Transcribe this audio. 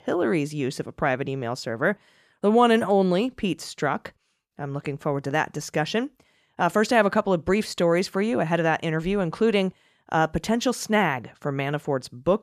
Hillary's use of a private email server. The one and only Pete Strzok. I'm looking forward to that discussion. Uh, First, I have a couple of brief stories for you ahead of that interview, including a potential snag for Manafort's